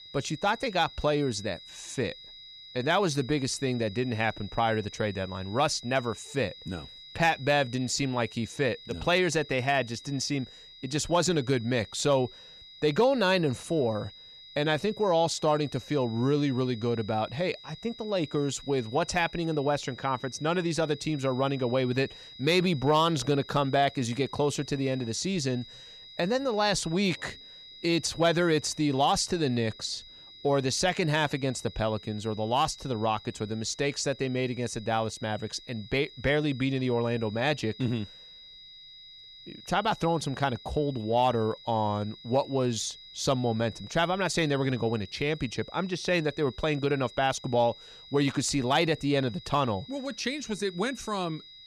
but you thought they got players that fit. And that was the biggest thing that didn't happen prior to the trade deadline. Russ never fit. No. Pat Bev didn't seem like he fit. The no. players that they had just didn't seem it just wasn't a good mix. So they go nine and four. And I think we're all starting to feel really, really good about hey, I think the Lakers, with what's happening in the Western Conference, none of these other teams are running away with it. Maybe Braun's going to come back as you get closer to the end of the season. And then the last week, it's whether it's the loss to the Knicks or the second half against the Pelicans or the loss to the Rockets or the mistakes that they made against the Dallas Mavericks and ba- barely beating the Orlando Magic. Mm-hmm. Try about throwing some kind of cold water on what was. Some momentum, Trav. I'm not saying they were going to go win a championship. I'm just saying that they were playing good enough basketball where you could see light at the end of the tunnel. Well, what changed was it went from